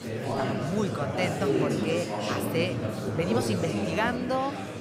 Que estamos muy contentos porque hace, venimos investigando